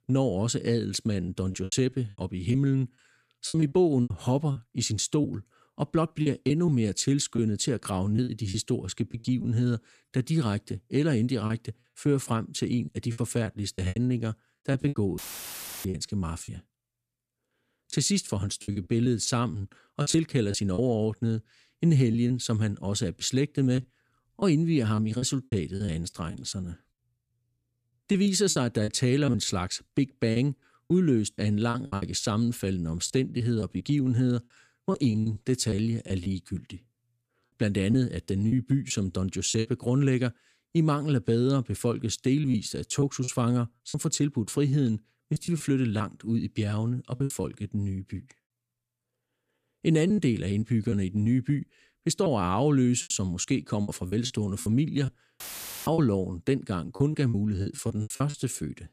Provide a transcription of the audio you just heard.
når også adelsmanden Don Giuseppe op i himlen, som i bogen hopper i sin stol og blot bliver endnu mere tilskyndet til at grave ned i de historiske begivenheder, der direkte eller indirekte fører frem til en af de forfærdeligste handlinger, der er begået sicilianske mafia. Til sidst får han stykket billedet sammen og tilkalder sin overordnede, en helgen, som han også er beslægtet med, og indviger ham i resultatet af anstrengelserne. Det viser sig, at der er tale om en slags Big Bang, udløst af en lang række sammenfaldende omstændigheder og begivenheder, hvor ingen detalje er ligegyldig. Blandt andet, at den nye by, som Don Giuseppe grundlægger, i mangel af bedre befolkes delvist af toksusfanger, som får tilbudt friheden, hvis de vil flytte langt ud i bjergene og befolke den nye by. En anden del af indbyggerne i den nye by det står af arveløse, som måske kommer fra velstående familier, arveloven dengang kun gav mulighed for den første fødte